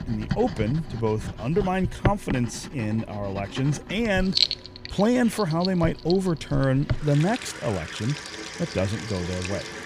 in the open to both undermine confidence in our elections and plan for how they might overturn the next election that doesn't go their way.